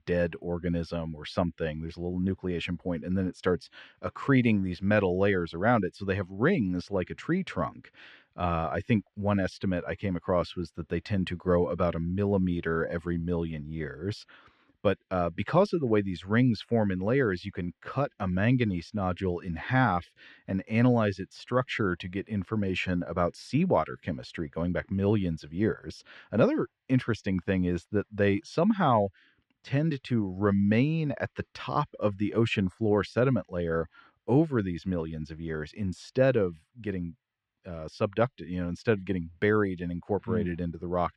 dead organism or something. There's a little nucleation point, and then it starts accreting these metal layers around it. So they have rings like a tree trunk. Uh, I think one estimate I came across was that they tend to grow about a millimeter every million years. But uh, because of the way these rings form in layers, you can cut a manganese nodule in half and analyze its structure to get information about seawater chemistry going back millions of years. Another interesting thing is that they somehow tend to remain at the top of the ocean floor sediment layer over these millions of years instead of getting. Uh, subducted, you know, instead of getting buried and incorporated mm. into the rock